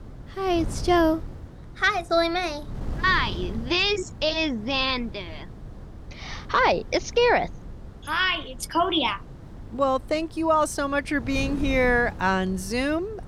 Hi, it's Joe. Hi, it's Lily May. Hi, this is Xander. Hi, it's Gareth. Hi, it's Kodiak. Well, thank you all so much for being here on Zoom